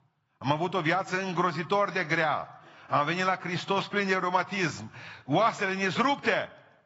am avut o viață îngrozitor de grea, am venit la Hristos plin de romatism, oasele ne rupte.